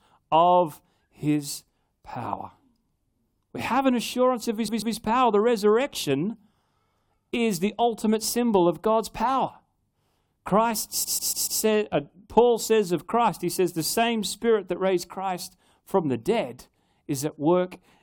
of his power. we have an assurance of his power the resurrection is the ultimate symbol of god's power Christ said, uh, Paul says of Christ he says the same spirit that raised Christ from the dead is at work